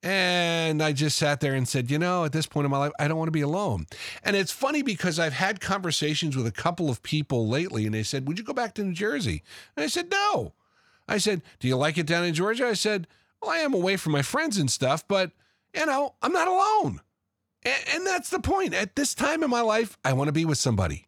And I just sat there and said, you know, at this point in my life, I don't want to be alone. And it's funny because I've had conversations with a couple of people lately and they said, would you go back to New Jersey? And I said, no. I said, do you like it down in Georgia? I said, well, I am away from my friends and stuff, but, you know, I'm not alone and that's the point at this time in my life i want to be with somebody